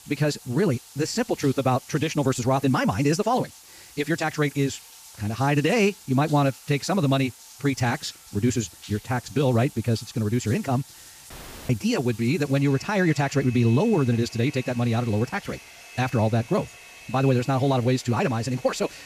because really, the simple truth about traditional versus Roth, in my mind, is the following if your tax rate is kind of high today, you might want to take some of the money. Pre tax reduces your tax bill, right? Because it's going to reduce your income. idea would be that when you retire, your tax rate would be lower than it is today. You take that money out at a lower tax rate after all that growth. By the way, there's not a whole lot of ways to itemize anymore. So